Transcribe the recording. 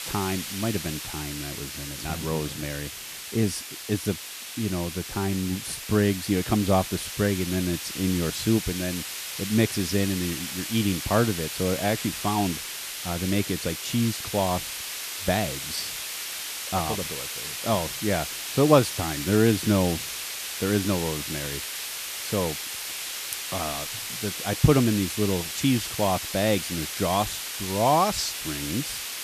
thyme. It might have been thyme that was in it, it's not rosemary. rosemary. Is is the you know the thyme sprigs? You know, it comes off the sprig and then it's in your soup, and then it mixes in, and then you're, you're eating part of it. So I actually found uh, they make it it's like cheesecloth bags. Um, I pulled up the website here. Oh yeah, so it was thyme. There is no, there is no rosemary. So, uh, that I put them in these little cheesecloth bags, and there's draw draw strings,